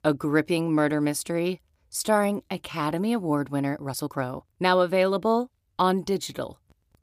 a gripping murder mystery starring Academy Award winner Russell Crowe. Now available on digital.